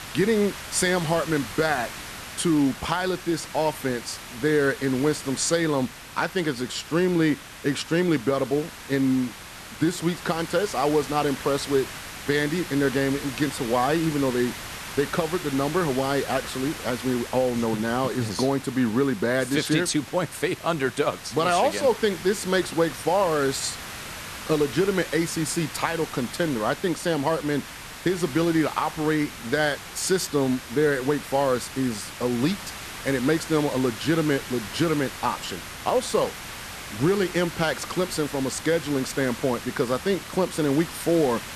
getting Sam Hartman back to pilot this offense there in Winston Salem, I think is extremely, extremely bettable in this week's contest. I was not impressed with Vandy in their game against Hawaii, even though they. They covered the number. Hawaii, actually, as we all know now, is going to be really bad this year. Fifty-two point underdogs. But I also again. think this makes Wake Forest a legitimate ACC title contender. I think Sam Hartman, his ability to operate that system there at Wake Forest, is elite, and it makes them a legitimate, legitimate option. Also, really impacts Clemson from a scheduling standpoint because I think Clemson in Week Four.